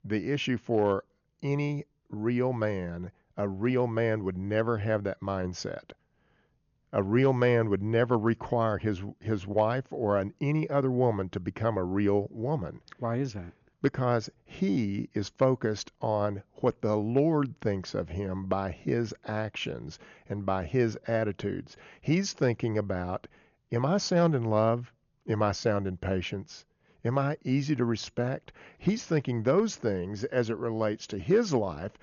The issue for any real man, a real man would never have that mindset. A real man would never require his his wife or an, any other woman to become a real woman. Why is that? Because he is focused on what the Lord thinks of him by his actions and by his attitudes. He's thinking about, am I sound in love? Am I sound in patience? Am I easy to respect? He's thinking those things as it relates to his life